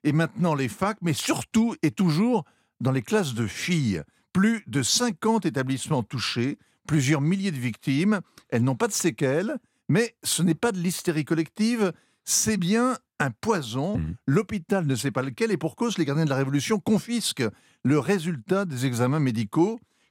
et maintenant les facs mais surtout et toujours dans les classes de filles. Plus de 50 établissements touchés, plusieurs milliers de victimes, elles n'ont pas de séquelles mais ce n'est pas de l'hystérie collective, c'est bien un poison, mmh. l'hôpital ne sait pas lequel, et pour cause les gardiens de la Révolution confisquent le résultat des examens médicaux.